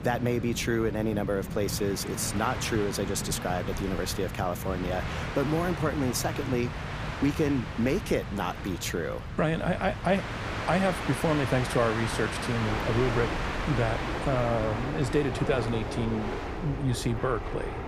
that may be true in any number of places. It's not true, as I just described, at the University of California. But more importantly, secondly, we can make it not be true. Brian, I, I, I have before me, thanks to our research team, a rubric that um, is dated 2018, UC Berkeley.